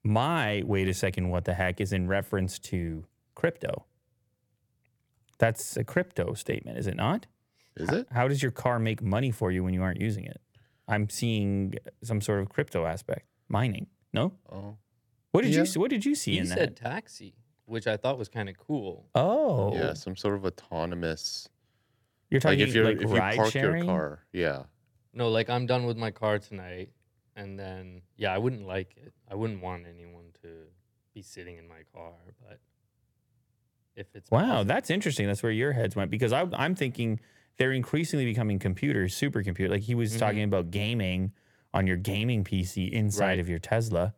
My wait a second, what the heck is in reference to crypto? That's a crypto statement, is it not? Is it? How, how does your car make money for you when you aren't using it? I'm seeing some sort of crypto aspect, mining. No. Oh. What did yeah. you see? What did you see? You said that? taxi, which I thought was kind of cool. Oh. Yeah, some sort of autonomous. You're talking like, if you're, like if ride you park sharing. Your car. Yeah. No, like I'm done with my car tonight, and then yeah, I wouldn't like it. I wouldn't want anyone to be sitting in my car, but if it's possible. wow, that's interesting. That's where your heads went because I, I'm thinking. They're increasingly becoming computers, supercomputers. Like he was mm-hmm. talking about gaming on your gaming PC inside right. of your Tesla.